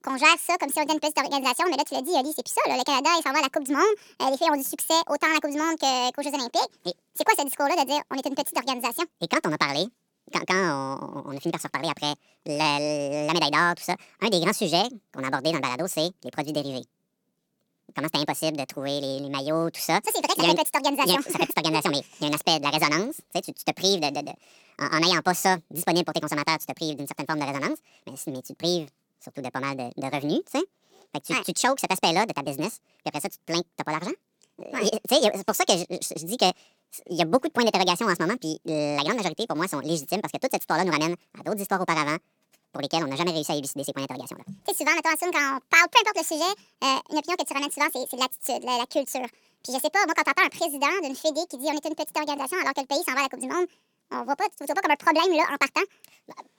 qu'on gère ça comme si on était une petite organisation? Mais là, tu le dit Oli, c'est plus ça. Là. Le Canada, il s'en va à la Coupe du monde. Euh, les filles ont du succès autant à la Coupe du monde que, qu'aux Jeux olympiques. Et... C'est quoi ce discours-là de dire on est une petite organisation? Et quand on a parlé, quand, quand on, on a fini par se reparler après le, la médaille d'or, tout ça, un des grands sujets qu'on a abordés dans le balado, c'est les produits dérivés. Comment c'était impossible de trouver les, les maillots, tout ça? Ça, c'est vrai que ça il y a fait un... petite organisation. Il y a un... Ça fait petite organisation, mais il y a un aspect de la résonance. Tu, sais, tu, tu te prives de. de, de... En n'ayant pas ça disponible pour tes consommateurs, tu te prives d'une certaine forme de résonance. Mais, mais tu te prives surtout de pas mal de, de revenus, tu sais. Fait que tu, ouais. tu te choke cet aspect-là de ta business. Puis après ça, tu te plains que n'as pas d'argent. Ouais. Tu sais, c'est pour ça que je, je, je dis que il y a beaucoup de points d'interrogation en ce moment. Puis la grande majorité, pour moi, sont légitimes parce que toute cette histoire-là nous ramène à d'autres histoires auparavant pour lesquels on n'a jamais réussi à élucider ces points d'interrogation là. Tu sais, souvent maintenant quand on parle, peu importe le sujet, euh, une opinion que tu ramènes souvent c'est, c'est l'attitude, la, la culture. Puis je sais pas, moi quand tu entends un président d'une fédé qui dit on est une petite organisation alors que le pays s'en va à la Coupe du monde, on voit pas tu vois pas comme un problème là en partant. Bah...